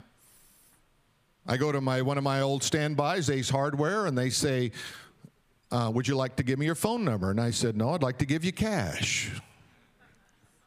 i go to my one of my old standbys ace hardware and they say uh, would you like to give me your phone number and i said no i'd like to give you cash